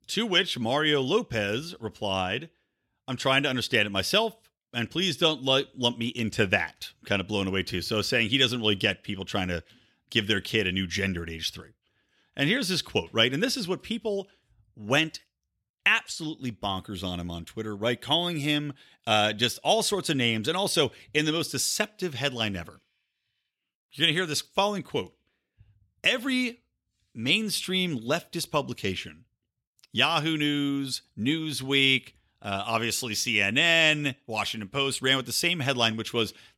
To which Mario Lopez replied, "I'm trying to understand it myself, and please don't l- lump me into that I'm kind of blown away too." So saying, he doesn't really get people trying to give their kid a new gender at age three and here's his quote right and this is what people went absolutely bonkers on him on twitter right calling him uh, just all sorts of names and also in the most deceptive headline ever you're going to hear this following quote every mainstream leftist publication yahoo news newsweek uh, obviously cnn washington post ran with the same headline which was